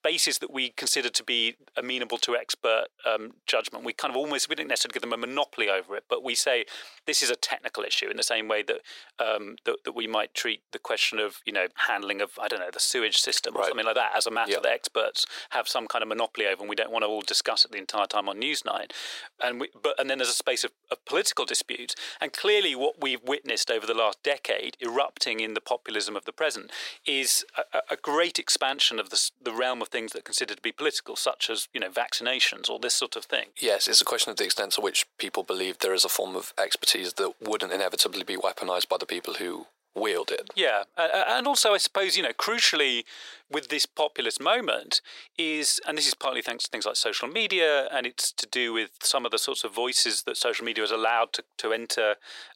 that we consider to be amenable to expert um, judgment we kind of almost we didn't necessarily give them a monopoly over it but we say this is a technical issue in the same way that, um, that that we might treat the question of you know handling of I don't know the sewage system or right. something like that as a matter yep. that experts have some kind of monopoly over, and we don't want to all discuss it the entire time on Newsnight. And we, but and then there's a space of, of political disputes. And clearly, what we've witnessed over the last decade erupting in the populism of the present is a, a great expansion of the, the realm of things that are considered to be political, such as you know vaccinations or this sort of thing. Yes, it's a question of the extent to which people believe there is a form of expertise that wouldn't inevitably be weaponized by the people who wield it. Yeah, uh, and also, I suppose you know, crucially, with this populist moment is, and this is partly thanks to things like social media, and it's to do with some of the sorts of voices that social media has allowed to, to enter